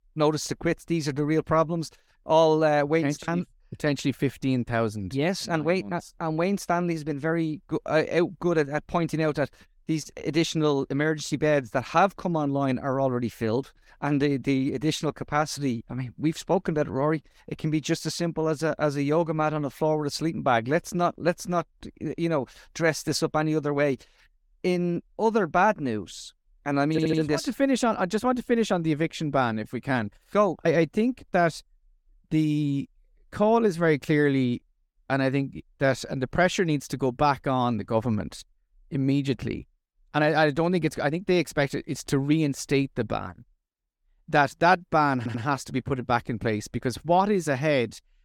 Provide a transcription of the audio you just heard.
notice to quit, these are the real problems. All uh, Wayne potentially, Stan- potentially 15,000. Yes, and Wayne, uh, and Wayne Stanley has been very go- uh, good at, at pointing out that. These additional emergency beds that have come online are already filled, and the, the additional capacity. I mean, we've spoken about it, Rory. It can be just as simple as a as a yoga mat on the floor with a sleeping bag. Let's not let's not you know dress this up any other way. In other bad news, and I mean, just this, want to finish on. I just want to finish on the eviction ban, if we can go. I, I think that the call is very clearly, and I think that and the pressure needs to go back on the government immediately. And I, I don't think it's. I think they expect it, it's to reinstate the ban. That that ban has to be put back in place because what is ahead,